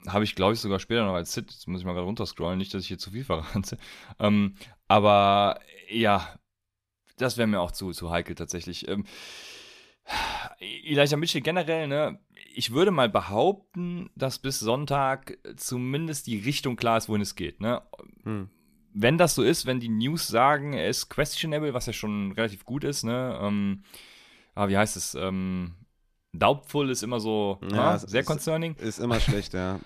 habe ich, glaube ich, sogar später noch als sit, jetzt muss ich mal gerade scrollen nicht, dass ich hier zu viel verranze. Ähm, aber ja, das wäre mir auch zu, zu heikel tatsächlich. Vielleicht ein bisschen generell, ne? Ich würde mal behaupten, dass bis Sonntag zumindest die Richtung klar ist, wohin es geht. Ne? Hm. Wenn das so ist, wenn die News sagen, er ist questionable, was ja schon relativ gut ist, ne? Ähm, aber wie heißt es? Ähm, Daubvoll ist immer so ja, ja, es, sehr concerning. Ist immer schlecht, ja.